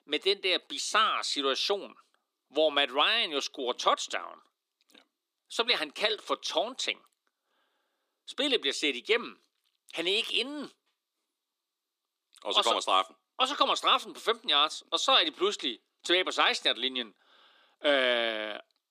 med den der bizarre situation, hvor Matt Ryan jo scorer touchdown. Ja. Så bliver han kaldt for taunting. Spillet bliver set igennem. Han er ikke inden. Og så, og så kommer straffen. Og så kommer straffen på 15 yards, og så er de pludselig tilbage på 16 linjen øh,